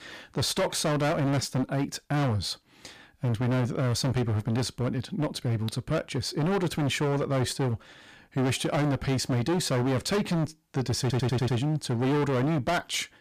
the stock sold out in less than eight hours and we know that there are some people who have been disappointed not to be able to purchase. In order to ensure that those still who wish to own the piece may do so, we have taken the decision to reorder a new batch,